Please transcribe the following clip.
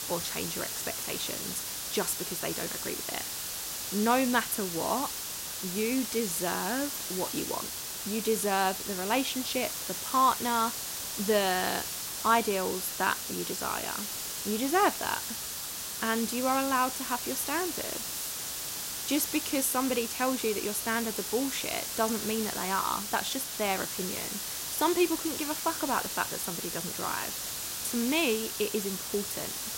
or change your expectations just because they don't agree with it. No matter what, you deserve what you want. You deserve the relationship, the partner, the ideals that you desire you deserve that and you are allowed to have your standards just because somebody tells you that your standards are bullshit doesn't mean that they are that's just their opinion some people couldn't give a fuck about the fact that somebody doesn't drive to me it is important